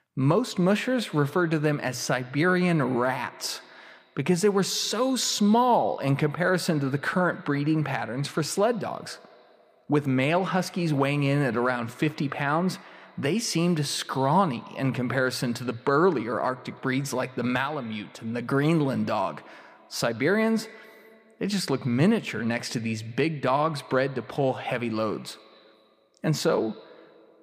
most mushers referred to them as Siberian rats because they were so small in comparison to the current breeding patterns for sled dogs, with male Huskies weighing in at around 50 pounds. They seemed scrawny in comparison to the burlier Arctic breeds like the Malamute and the Greenland dog. Siberians, they just look miniature next to these big dogs bred to pull heavy loads. And so,